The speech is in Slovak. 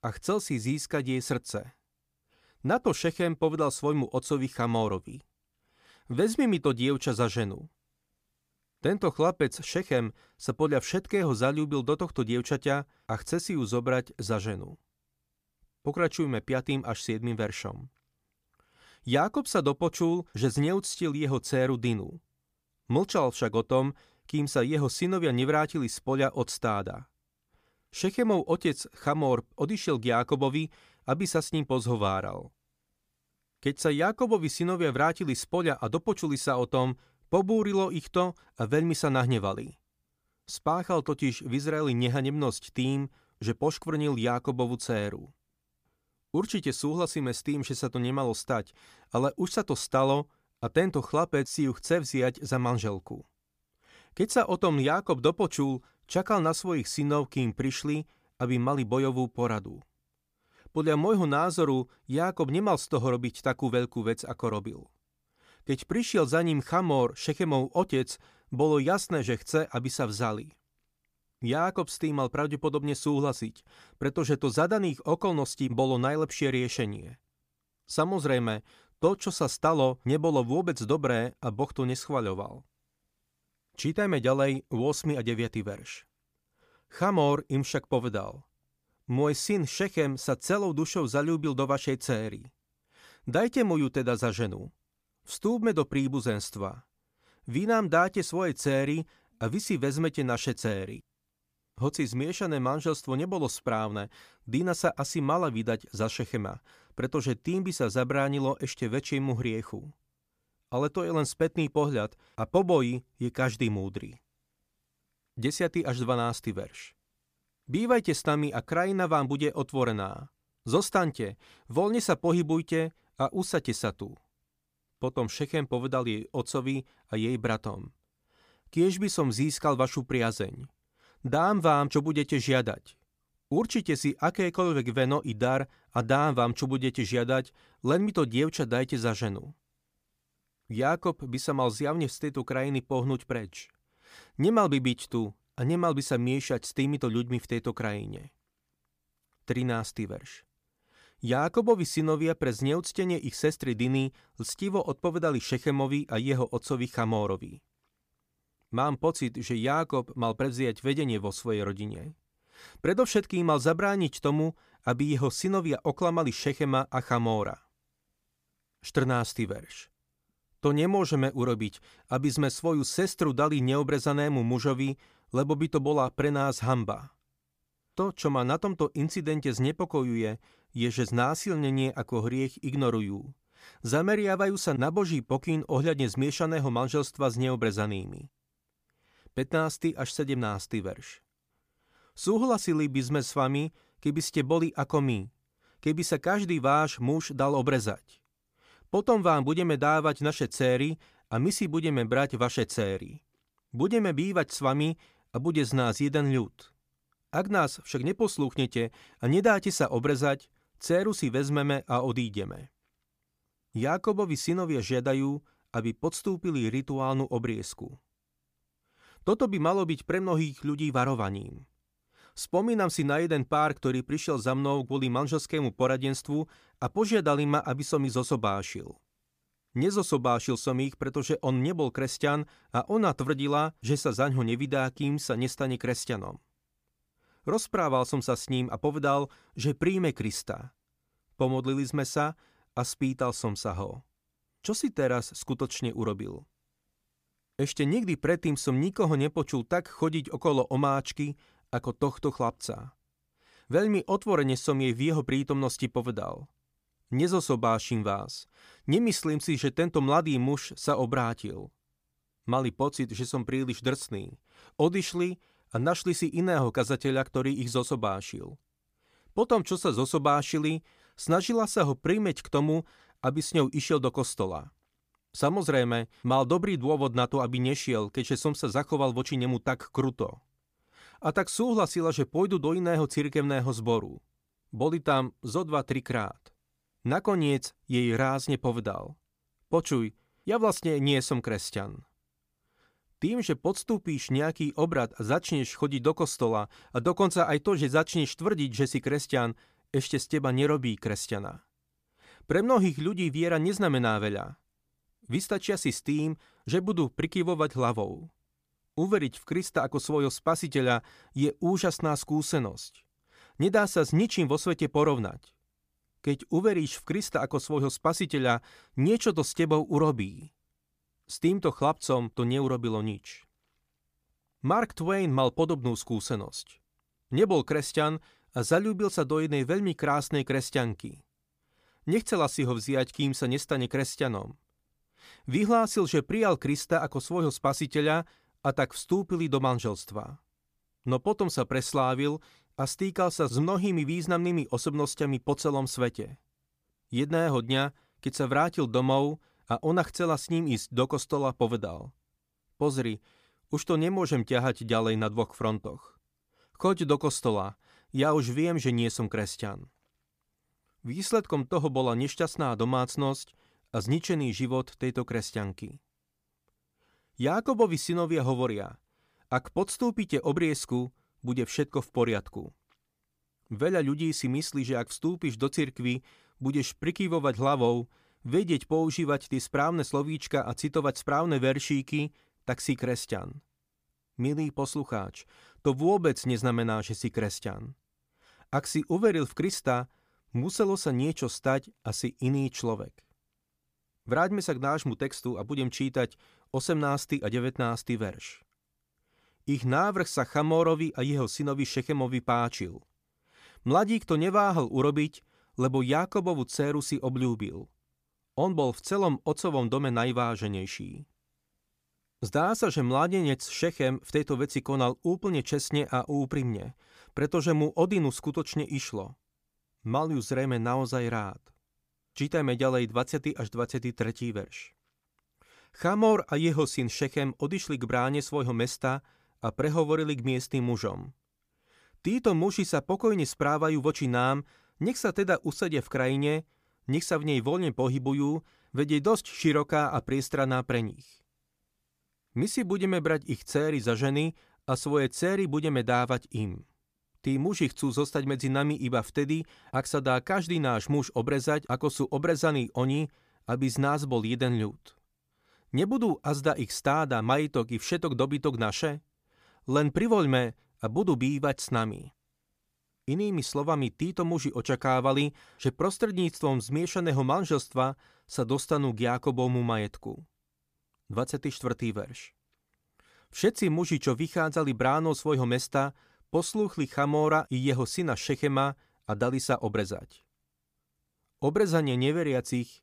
a chcel si získať jej srdce. Na to Šechem povedal svojmu otcovi Chamórovi. Vezmi mi to dievča za ženu, tento chlapec Šechem sa podľa všetkého zalúbil do tohto dievčaťa a chce si ju zobrať za ženu. Pokračujme 5. až 7. veršom. Jákob sa dopočul, že zneúctil jeho céru Dinu. Mlčal však o tom, kým sa jeho synovia nevrátili z od stáda. Šechemov otec Chamor odišiel k Jákobovi, aby sa s ním pozhováral. Keď sa Jákobovi synovia vrátili z a dopočuli sa o tom, Pobúrilo ich to a veľmi sa nahnevali. Spáchal totiž v Izraeli nehanemnosť tým, že poškvrnil Jákobovu céru. Určite súhlasíme s tým, že sa to nemalo stať, ale už sa to stalo a tento chlapec si ju chce vziať za manželku. Keď sa o tom Jákob dopočul, čakal na svojich synov, kým prišli, aby mali bojovú poradu. Podľa môjho názoru, Jákob nemal z toho robiť takú veľkú vec, ako robil. Keď prišiel za ním Chamor, Šechemov otec, bolo jasné, že chce, aby sa vzali. Jákob s tým mal pravdepodobne súhlasiť, pretože to zadaných okolností bolo najlepšie riešenie. Samozrejme, to, čo sa stalo, nebolo vôbec dobré a Boh to neschvaľoval. Čítajme ďalej 8. a 9. verš. Chamor im však povedal. Môj syn Šechem sa celou dušou zalúbil do vašej céry. Dajte mu ju teda za ženu, vstúpme do príbuzenstva. Vy nám dáte svoje céry a vy si vezmete naše céry. Hoci zmiešané manželstvo nebolo správne, Dina sa asi mala vydať za Šechema, pretože tým by sa zabránilo ešte väčšiemu hriechu. Ale to je len spätný pohľad a po boji je každý múdry. 10. až 12. verš Bývajte s nami a krajina vám bude otvorená. Zostaňte, voľne sa pohybujte a usate sa tu. Potom všechem povedal jej ocovi a jej bratom. Kiež by som získal vašu priazeň. Dám vám, čo budete žiadať. Určite si akékoľvek veno i dar a dám vám, čo budete žiadať, len mi to dievča dajte za ženu. Jákob by sa mal zjavne z tejto krajiny pohnúť preč. Nemal by byť tu a nemal by sa miešať s týmito ľuďmi v tejto krajine. 13. verš. Jákobovi synovia pre zneúctenie ich sestry Diny lstivo odpovedali Šechemovi a jeho otcovi Chamórovi. Mám pocit, že Jákob mal prevziať vedenie vo svojej rodine. Predovšetkým mal zabrániť tomu, aby jeho synovia oklamali Šechema a Chamóra. 14. verš To nemôžeme urobiť, aby sme svoju sestru dali neobrezanému mužovi, lebo by to bola pre nás hamba. To, čo ma na tomto incidente znepokojuje, je, že znásilnenie ako hriech ignorujú. Zameriavajú sa na Boží pokyn ohľadne zmiešaného manželstva s neobrezanými. 15. až 17. verš: Súhlasili by sme s vami, keby ste boli ako my, keby sa každý váš muž dal obrezať. Potom vám budeme dávať naše céry a my si budeme brať vaše céry. Budeme bývať s vami a bude z nás jeden ľud. Ak nás však neposlúchnete a nedáte sa obrezať, dceru si vezmeme a odídeme. Jákobovi synovia žiadajú, aby podstúpili rituálnu obriesku. Toto by malo byť pre mnohých ľudí varovaním. Spomínam si na jeden pár, ktorý prišiel za mnou kvôli manželskému poradenstvu a požiadali ma, aby som ich zosobášil. Nezosobášil som ich, pretože on nebol kresťan a ona tvrdila, že sa za ňo nevydá, kým sa nestane kresťanom. Rozprával som sa s ním a povedal, že príjme Krista. Pomodlili sme sa a spýtal som sa ho. Čo si teraz skutočne urobil? Ešte nikdy predtým som nikoho nepočul tak chodiť okolo omáčky ako tohto chlapca. Veľmi otvorene som jej v jeho prítomnosti povedal. Nezosobáším vás. Nemyslím si, že tento mladý muž sa obrátil. Mali pocit, že som príliš drsný. Odišli, a našli si iného kazateľa, ktorý ich zosobášil. Potom, čo sa zosobášili, snažila sa ho príjmeť k tomu, aby s ňou išiel do kostola. Samozrejme, mal dobrý dôvod na to, aby nešiel, keďže som sa zachoval voči nemu tak kruto. A tak súhlasila, že pôjdu do iného cirkevného zboru. Boli tam zo dva, trikrát. Nakoniec jej rázne povedal. Počuj, ja vlastne nie som kresťan. Tým, že podstúpíš nejaký obrad a začneš chodiť do kostola a dokonca aj to, že začneš tvrdiť, že si kresťan, ešte z teba nerobí kresťana. Pre mnohých ľudí viera neznamená veľa. Vystačia si s tým, že budú prikyvovať hlavou. Uveriť v Krista ako svojho spasiteľa je úžasná skúsenosť. Nedá sa s ničím vo svete porovnať. Keď uveríš v Krista ako svojho spasiteľa, niečo to s tebou urobí. S týmto chlapcom to neurobilo nič. Mark Twain mal podobnú skúsenosť. Nebol kresťan a zalúbil sa do jednej veľmi krásnej kresťanky. Nechcela si ho vziať, kým sa nestane kresťanom. Vyhlásil, že prijal Krista ako svojho spasiteľa a tak vstúpili do manželstva. No potom sa preslávil a stýkal sa s mnohými významnými osobnosťami po celom svete. Jedného dňa, keď sa vrátil domov, a ona chcela s ním ísť do kostola, povedal. Pozri, už to nemôžem ťahať ďalej na dvoch frontoch. Choď do kostola, ja už viem, že nie som kresťan. Výsledkom toho bola nešťastná domácnosť a zničený život tejto kresťanky. Jákobovi synovia hovoria, ak podstúpite obriesku, bude všetko v poriadku. Veľa ľudí si myslí, že ak vstúpiš do cirkvi, budeš prikývovať hlavou, vedieť používať tie správne slovíčka a citovať správne veršíky, tak si kresťan. Milý poslucháč, to vôbec neznamená, že si kresťan. Ak si uveril v Krista, muselo sa niečo stať asi iný človek. Vráťme sa k nášmu textu a budem čítať 18. a 19. verš. Ich návrh sa Chamorovi a jeho synovi Šechemovi páčil. Mladík to neváhal urobiť, lebo Jakobovu dceru si obľúbil on bol v celom ocovom dome najváženejší. Zdá sa, že mladenec Šechem v tejto veci konal úplne čestne a úprimne, pretože mu Odinu skutočne išlo. Mal ju zrejme naozaj rád. Čítajme ďalej 20. až 23. verš. Chamor a jeho syn Šechem odišli k bráne svojho mesta a prehovorili k miestnym mužom. Títo muži sa pokojne správajú voči nám, nech sa teda usadia v krajine, nech sa v nej voľne pohybujú: vedej dosť široká a priestraná pre nich. My si budeme brať ich céry za ženy a svoje céry budeme dávať im. Tí muži chcú zostať medzi nami iba vtedy, ak sa dá každý náš muž obrezať, ako sú obrezaní oni, aby z nás bol jeden ľud. Nebudú azda ich stáda, majitok i všetok dobytok naše? Len privoľme a budú bývať s nami. Inými slovami títo muži očakávali, že prostredníctvom zmiešaného manželstva sa dostanú k Jákobovmu majetku. 24. verš Všetci muži, čo vychádzali bránou svojho mesta, poslúchli Chamóra i jeho syna Šechema a dali sa obrezať. Obrezanie neveriacich